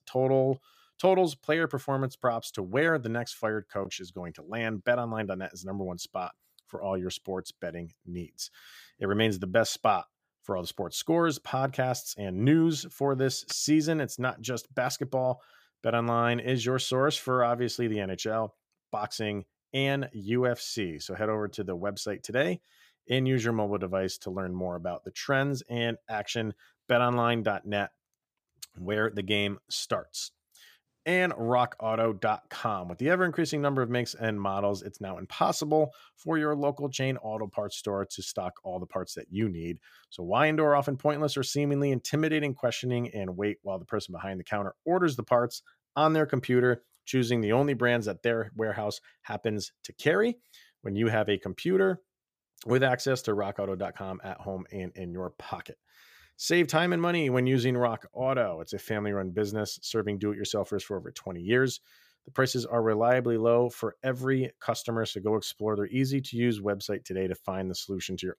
total totals player performance props to where the next fired coach is going to land betonline.net is the number one spot for all your sports betting needs it remains the best spot for all the sports scores podcasts and news for this season it's not just basketball betonline is your source for obviously the nhl boxing and UFC. So head over to the website today, and use your mobile device to learn more about the trends and action. BetOnline.net, where the game starts. And RockAuto.com. With the ever increasing number of makes and models, it's now impossible for your local chain auto parts store to stock all the parts that you need. So why or often pointless or seemingly intimidating questioning and wait while the person behind the counter orders the parts on their computer? Choosing the only brands that their warehouse happens to carry when you have a computer with access to rockauto.com at home and in your pocket. Save time and money when using Rock Auto. It's a family-run business serving do-it-yourselfers for over 20 years. The prices are reliably low for every customer. So go explore their easy-to-use website today to find the solution to your